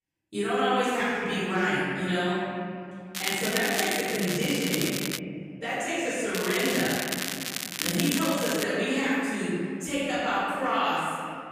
You don't always have to be right, you know? And so that takes a conditioning. That takes a surrender. Now he tells us that we have to take up our cross